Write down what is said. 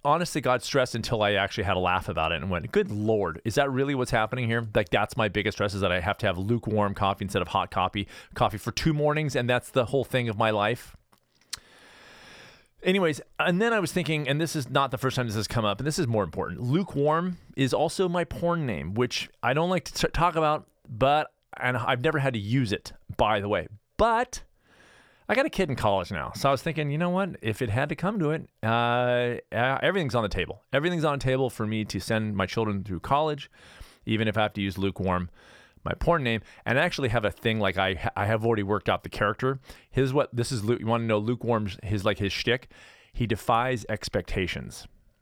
honestly got stressed until i actually had a laugh about it and went good lord is that really what's happening here like that's my biggest stress is that i have to have lukewarm coffee instead of hot coffee coffee for two mornings and that's the whole thing of my life anyways and then i was thinking and this is not the first time this has come up and this is more important lukewarm is also my porn name which i don't like to t- talk about but and i've never had to use it by the way but i got a kid in college now so i was thinking you know what if it had to come to it uh, everything's on the table everything's on the table for me to send my children through college even if i have to use lukewarm my porn name, and I actually have a thing, like I I have already worked out the character. His what this is Luke, you want to know Luke Warm's, his like his shtick. He defies expectations.